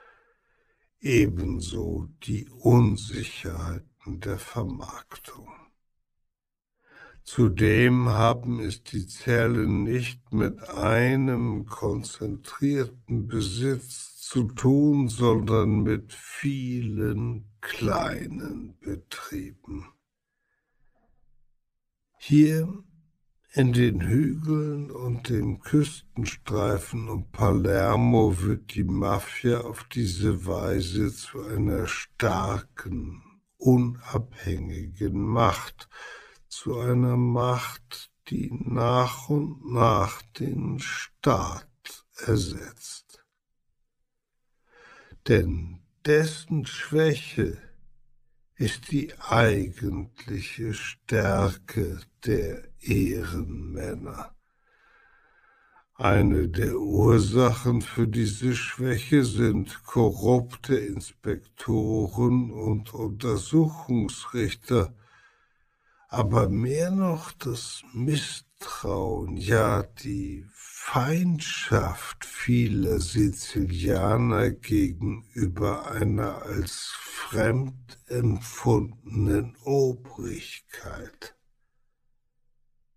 ebenso die Unsicherheiten der Vermarktung. Zudem haben es die Zellen nicht mit einem konzentrierten Besitz zu tun, sondern mit vielen kleinen Betrieben. Hier, in den Hügeln und den Küstenstreifen um Palermo, wird die Mafia auf diese Weise zu einer starken, unabhängigen Macht, zu einer Macht, die nach und nach den Staat ersetzt. Denn dessen Schwäche ist die eigentliche Stärke der Ehrenmänner. Eine der Ursachen für diese Schwäche sind korrupte Inspektoren und Untersuchungsrichter, aber mehr noch das Misstrauen, ja, die Feindschaft vieler Sizilianer gegenüber einer als fremd empfundenen Obrigkeit.